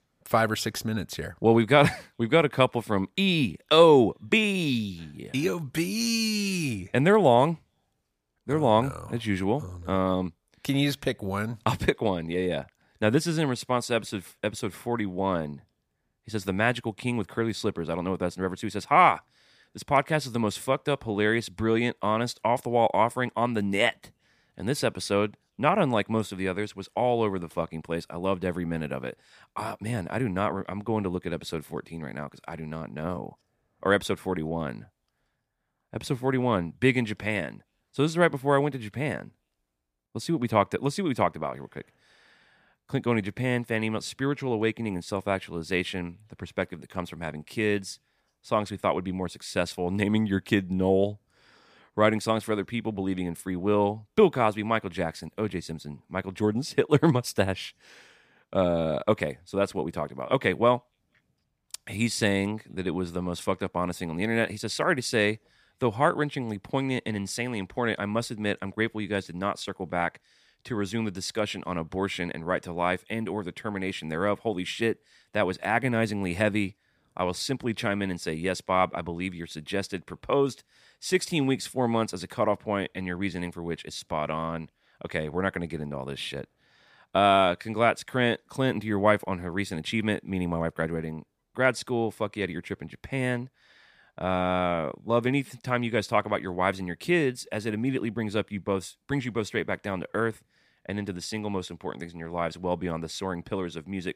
five or six minutes here. Well, we've got we've got a couple from E O B E O B, and they're long. They're oh, long no. as usual. Oh, no. um, Can you just pick one? I'll pick one. Yeah, yeah. Now this is in response to episode episode forty one. He says the magical king with curly slippers. I don't know what that's in reverse too. He says, "Ha." This podcast is the most fucked up, hilarious, brilliant, honest, off the wall offering on the net. And this episode, not unlike most of the others, was all over the fucking place. I loved every minute of it. Uh, man, I do not. Re- I'm going to look at episode 14 right now because I do not know or episode 41. Episode 41, big in Japan. So this is right before I went to Japan. Let's see what we talked. To- Let's see what we talked about here, real quick. Clint going to Japan, Fanny about spiritual awakening and self actualization, the perspective that comes from having kids songs we thought would be more successful naming your kid noel writing songs for other people believing in free will bill cosby michael jackson oj simpson michael jordan's hitler mustache uh, okay so that's what we talked about okay well he's saying that it was the most fucked up honest thing on the internet he says sorry to say though heart-wrenchingly poignant and insanely important i must admit i'm grateful you guys did not circle back to resume the discussion on abortion and right to life and or the termination thereof holy shit that was agonizingly heavy I will simply chime in and say, yes, Bob. I believe your suggested proposed sixteen weeks, four months as a cutoff point, and your reasoning for which is spot on. Okay, we're not going to get into all this shit. Uh, congrats, Clint, Clint to your wife on her recent achievement, meaning my wife graduating grad school. Fuck you out of your trip in Japan. Uh, love any time you guys talk about your wives and your kids, as it immediately brings up you both, brings you both straight back down to earth, and into the single most important things in your lives, well beyond the soaring pillars of music,